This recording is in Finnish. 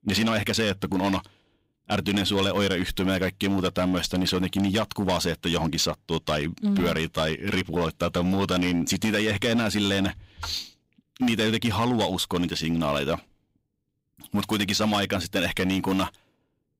Ja siinä on ehkä se, että kun on ärtyneen oire oireyhtymä ja kaikki muuta tämmöistä, niin se on niin jatkuvaa se, että johonkin sattuu tai mm-hmm. pyörii tai ripuloittaa tai muuta, niin sitten niitä ei ehkä enää silleen, niitä ei jotenkin halua uskoa niitä signaaleita. Mutta kuitenkin sama aikaan sitten ehkä niin kun,